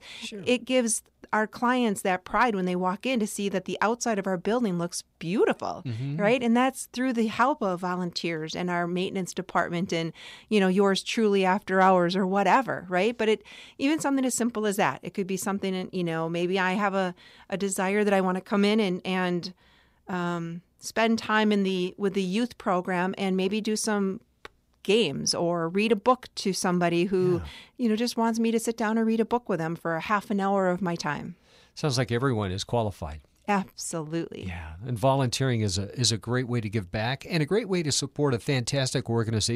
it gives. Our clients that pride when they walk in to see that the outside of our building looks beautiful, mm-hmm. right? And that's through the help of volunteers and our maintenance department and, you know, yours truly after hours or whatever, right? But it, even something as simple as that, it could be something. You know, maybe I have a a desire that I want to come in and and um, spend time in the with the youth program and maybe do some games or read a book to somebody who yeah. you know just wants me to sit down and read a book with them for a half an hour of my time. Sounds like everyone is qualified. Absolutely. Yeah, and volunteering is a is a great way to give back and a great way to support a fantastic